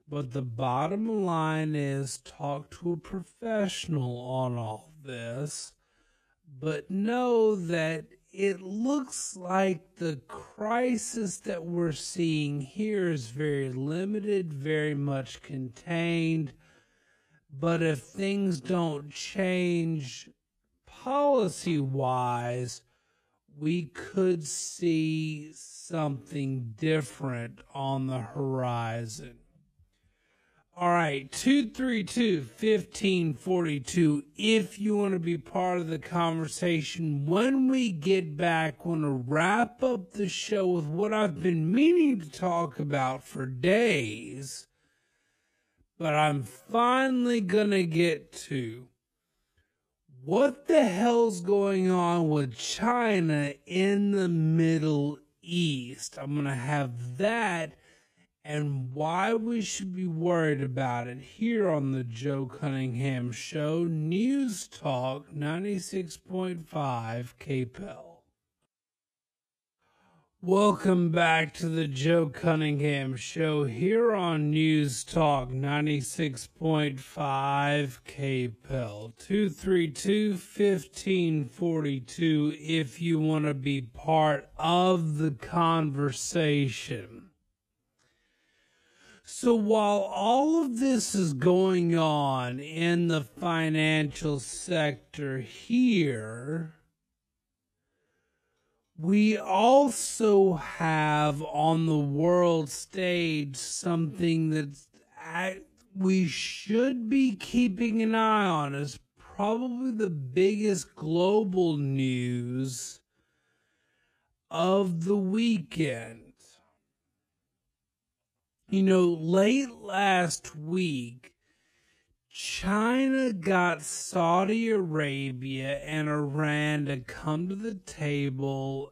But the bottom line is, talk to a professional on all this. But know that it looks like the crisis that we're seeing here is very limited, very much contained. But if things don't change policy wise, we could see something different on the horizon. All right, 232 1542. If you want to be part of the conversation when we get back, I want to wrap up the show with what I've been meaning to talk about for days. But I'm finally going to get to what the hell's going on with China in the Middle East. I'm going to have that. And why we should be worried about it here on The Joe Cunningham Show, News Talk 96.5 KPL. Welcome back to The Joe Cunningham Show here on News Talk 96.5 KPL 232 1542. If you want to be part of the conversation, so while all of this is going on in the financial sector here, we also have on the world stage something that we should be keeping an eye on. is probably the biggest global news of the weekend. You know, late last week, China got Saudi Arabia and Iran to come to the table